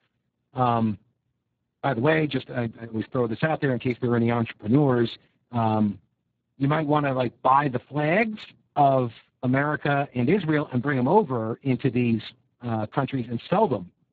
Um, by the way, just I, I always throw this out there in case there are any entrepreneurs. Um, you might want to like buy the flags of America and Israel and bring them over into these uh, countries and sell them